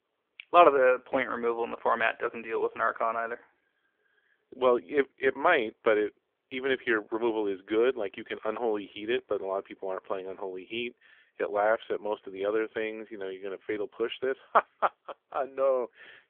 A lot of the point removal in the format doesn't deal with an archon either. Well, it it might, but it even if your removal is good, like you can unholy heat it, but a lot of people aren't playing unholy heat. It laughs at most of the other things. You know, you're gonna fatal push this. no,